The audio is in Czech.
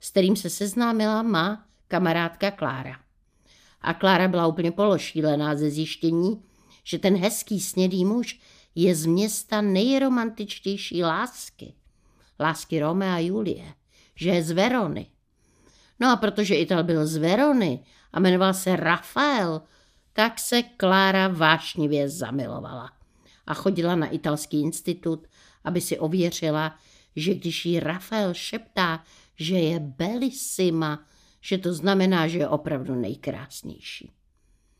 s kterým se seznámila má kamarádka Klára. A Klára byla úplně pološílená ze zjištění, že ten hezký snědý muž je z města nejromantičtější lásky. Lásky Romeo a Julie. Že je z Verony. No a protože Ital byl z Verony a jmenoval se Rafael, tak se Klára vášnivě zamilovala. A chodila na italský institut, aby si ověřila, že když jí Rafael šeptá, že je belisima, že to znamená, že je opravdu nejkrásnější.